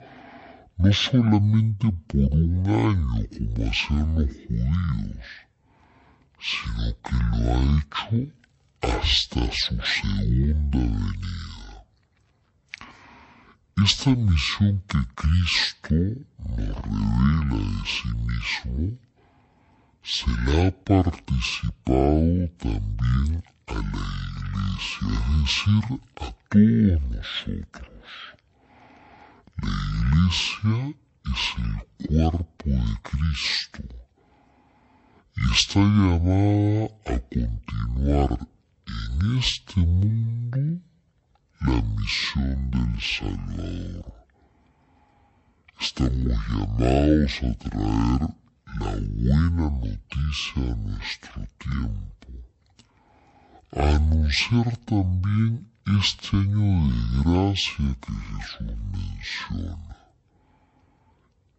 no solamente por un año como hacían los judíos, sino que lo ha hecho hasta su segunda venida. Esta misión que Cristo nos revela de sí mismo, se la ha participado también a la iglesia, es decir, a todos nosotros. La iglesia es el cuerpo de Cristo y está llamada a continuar en este mundo la misión del Salvador. Estamos llamados a traer la buena noticia a nuestro tiempo, a anunciar también este año de gracia que Jesús menciona.